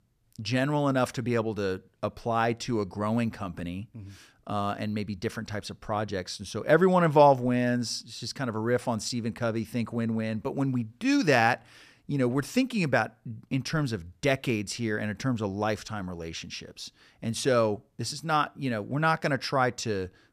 general enough to be able to apply to a growing company mm-hmm. uh, and maybe different types of projects and so everyone involved wins it's just kind of a riff on stephen covey think win win but when we do that you know we're thinking about in terms of decades here and in terms of lifetime relationships and so this is not you know we're not going to try to